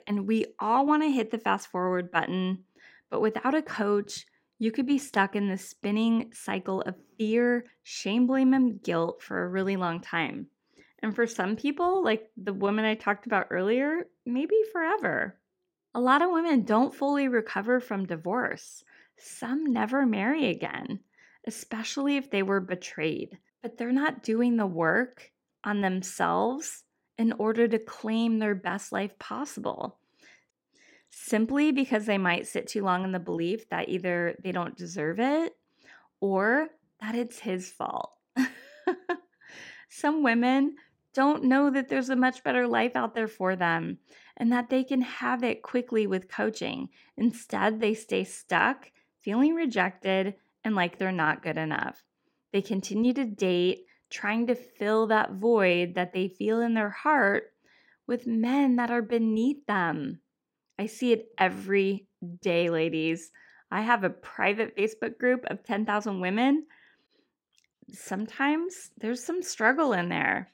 and we all want to hit the fast forward button but without a coach you could be stuck in the spinning cycle of fear shame blame and guilt for a really long time and for some people, like the woman I talked about earlier, maybe forever. A lot of women don't fully recover from divorce. Some never marry again, especially if they were betrayed. But they're not doing the work on themselves in order to claim their best life possible, simply because they might sit too long in the belief that either they don't deserve it or that it's his fault. some women, don't know that there's a much better life out there for them and that they can have it quickly with coaching. Instead, they stay stuck, feeling rejected, and like they're not good enough. They continue to date, trying to fill that void that they feel in their heart with men that are beneath them. I see it every day, ladies. I have a private Facebook group of 10,000 women. Sometimes there's some struggle in there.